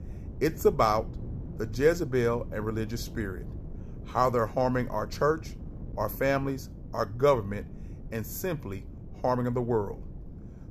It's about the Jezebel and religious spirit, how they're harming our church, our families, our government and simply harming of the world.